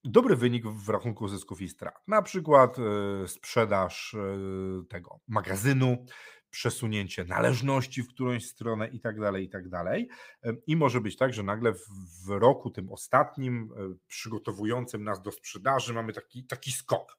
dobry wynik w rachunku zysków i strat. Na przykład sprzedaż tego magazynu. Przesunięcie należności w którąś stronę, i tak dalej, i tak dalej. I może być tak, że nagle w roku tym ostatnim, przygotowującym nas do sprzedaży, mamy taki, taki skok.